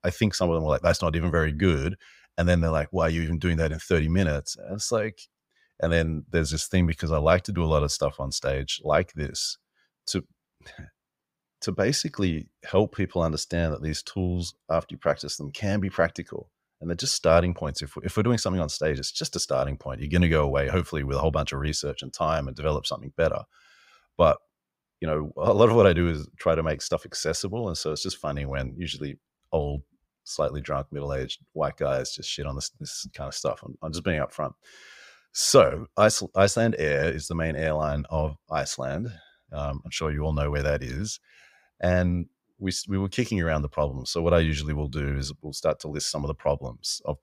i think some of them were like that's not even very good and then they're like why are you even doing that in 30 minutes And it's like and then there's this thing because i like to do a lot of stuff on stage like this to to basically help people understand that these tools after you practice them can be practical and they're just starting points if we're, if we're doing something on stage it's just a starting point you're going to go away hopefully with a whole bunch of research and time and develop something better but you know a lot of what i do is try to make stuff accessible and so it's just funny when usually old slightly drunk middle-aged white guys just shit on this, this kind of stuff I'm, I'm just being upfront so iceland air is the main airline of iceland um, i'm sure you all know where that is and we, we were kicking around the problem so what i usually will do is we'll start to list some of the problems of